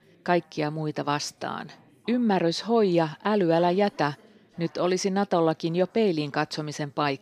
kaikkia muita vastaan. Ymmärrys hoija, äly älä, jätä, nyt olisi Natollakin jo peiliin katsomisen